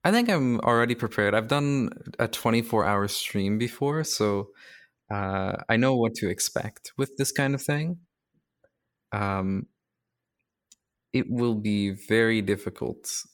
I think I'm already prepared. I've done a 24 hour stream before, so uh, I know what to expect with this kind of thing. Um, it will be very difficult